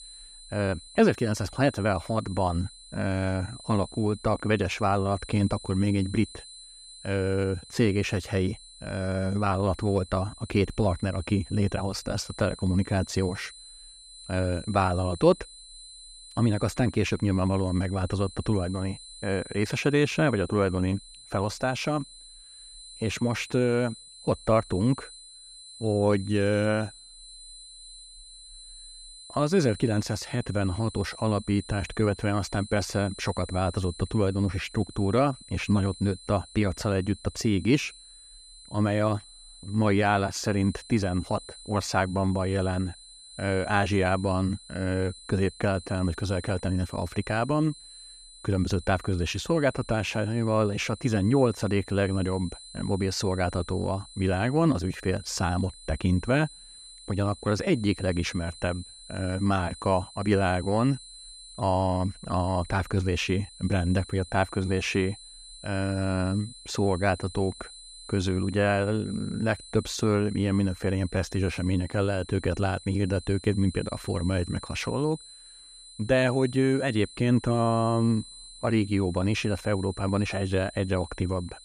1976-ban Alakultak vegyes vállalatként, akkor még egy brit ö, cég és egy helyi vállalat volt a, a két partner, aki létrehozta ezt a telekommunikációs vállalatot, aminek aztán később nyilvánvalóan megváltozott a tulajdoni ö, részesedése vagy a tulajdoni felosztása. És most ö, ott tartunk, hogy ö, az 1976-os alapítást követően aztán persze sokat változott a tulajdonosi struktúra, és nagyot nőtt a piaccal együtt a cég is, amely a mai állás szerint 16 országban van jelen, Ázsiában, Közép-Keleten, vagy Közel-Keleten, illetve Afrikában, különböző távközlési szolgáltatásával, és a 18. legnagyobb mobil szolgáltató a világon, az ügyfél számot tekintve, ugyanakkor az egyik legismertebb márka a világon a, a távközlési brendek, vagy a távközlési e, szolgáltatók közül, ugye legtöbbször ilyen mindenféle ilyen presztízs lehet őket látni hirdetőként, mint például a Forma 1 meg hasonlók, de hogy egyébként a, a régióban is, illetve Európában is egyre, egyre aktívabb